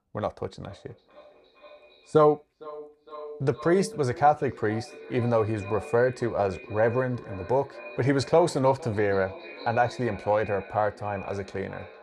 we're not touching that shit. So the priest was a Catholic priest, even though he's referred to as Reverend in the book. But he was close enough to Vera and actually employed her part time as a cleaner mm.